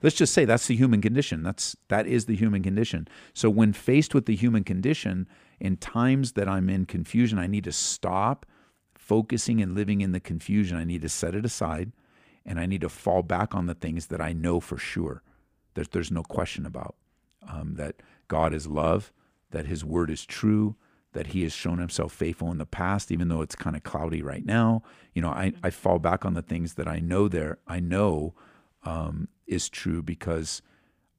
let's just say that's the human condition. That's, that is the human condition. So, when faced with the human condition, in times that I'm in confusion, I need to stop focusing and living in the confusion. I need to set it aside and I need to fall back on the things that I know for sure that there's no question about um, that God is love, that his word is true that he has shown himself faithful in the past even though it's kind of cloudy right now you know i, I fall back on the things that i know there i know um, is true because